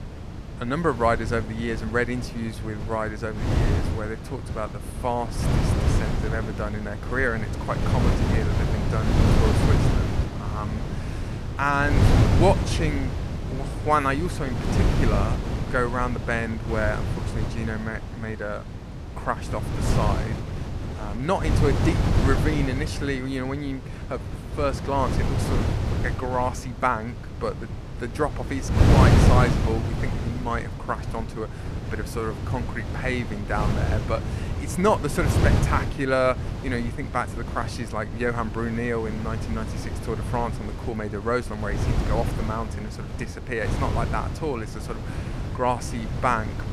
a number of riders over the years and read interviews with riders over the years where they've talked about the fastest descents they've ever done in their career. And it's quite common to hear that they've been done in the Tour of Switzerland. Um, and watching Juan Ayuso in particular go around the bend where unfortunately Gino made a crashed off the side. Um, not into a deep ravine initially. You know, when you at first glance, it looks sort of like a grassy bank, but the the drop off is quite sizable. We think that he might have crashed onto a, a bit of sort of concrete paving down there. But it's not the sort of spectacular. You know, you think back to the crashes like Johann Brunel in 1996 Tour de France on the made de Roseland, where he seemed to go off the mountain and sort of disappear. It's not like that at all. It's a sort of grassy bank.